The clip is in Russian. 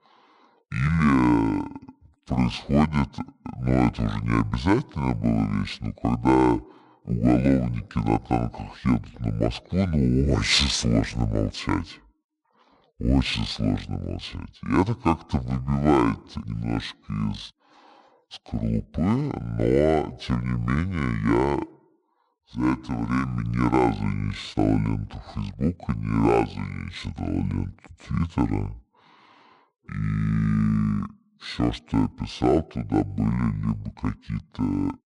Или происходит, ну, это уже не обязательно была вещь, но когда уголовники на танках едут на Москву, ну, очень сложно молчать. Очень сложно молчать. И это как-то выбивает немножко из скорлупы, но, тем не менее, я за это время ни разу не читал ленту Фейсбука, ни разу не читал ленту Твиттера. И все, что я писал туда, были либо какие-то,